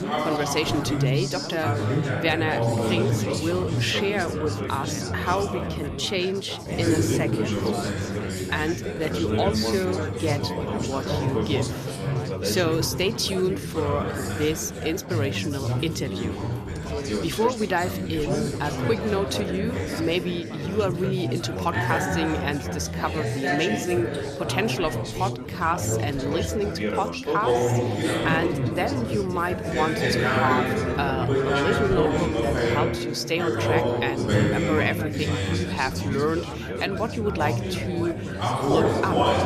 conversation today. Dr. Werner Krings will share with us how we can change in a second. And that you also get what you give. So stay tuned for this inspirational interview. Before we dive in, a quick note to you. Maybe you are really into podcasting and discovered the amazing potential of podcasts and listening to podcasts. And then you might want to have uh, a little notebook that helps you stay on track and remember everything you have learned and what you would like to look up